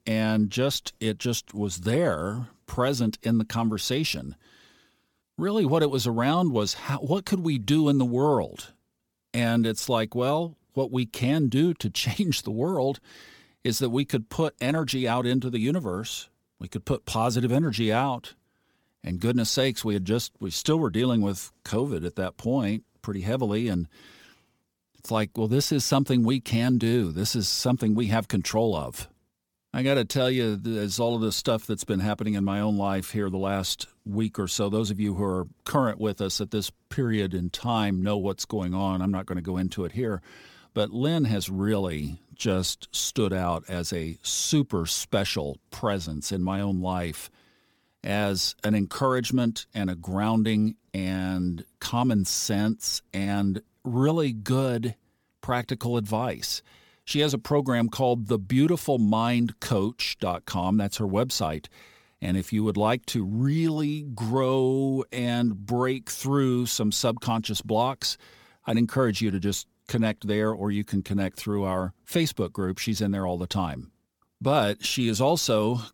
and just it just was there, present in the conversation. Really, what it was around was how, what could we do in the world? And it's like, well, what we can do to change the world is that we could put energy out into the universe. We could put positive energy out. And goodness sakes, we had just, we still were dealing with COVID at that point pretty heavily. And it's like, well, this is something we can do, this is something we have control of. I gotta tell you, as all of the stuff that's been happening in my own life here the last week or so, those of you who are current with us at this period in time know what's going on. I'm not gonna go into it here, but Lynn has really just stood out as a super special presence in my own life, as an encouragement and a grounding and common sense and really good practical advice. She has a program called thebeautifulmindcoach.com that's her website and if you would like to really grow and break through some subconscious blocks I'd encourage you to just connect there or you can connect through our Facebook group she's in there all the time but she is also